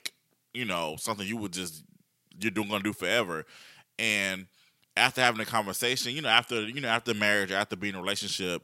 you know something you would just you' are gonna do forever and after having a conversation you know after you know after marriage after being in a relationship